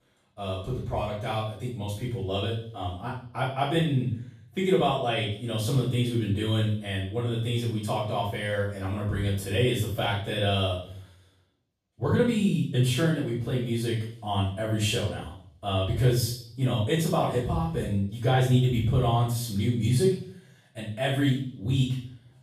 put the product out. I think most people love it. Um, I I've, I've been Thinking about like, you know some of the things we've been doing and one of the things that we talked off air and i'm gonna bring up today is the fact that uh we're gonna be ensuring that we play music on every show now uh, because you know it's about hip-hop and you guys need to be put on to some new music and every week